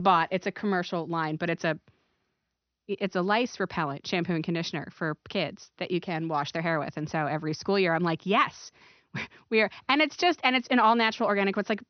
bought it's a commercial line, but it's a, it's a lice repellent shampoo and conditioner for kids that you can wash their hair with. And so every school year, I'm like, yes, we are, and it's just, and it's an all natural, organic. It's like